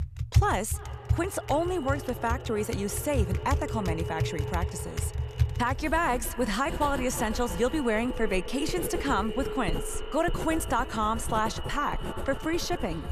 Plus, Quince only works with factories that use safe and ethical manufacturing practices. Pack your bags with high-quality essentials you'll be wearing for vacations to come with Quince. Go to quince.com/pack for free shipping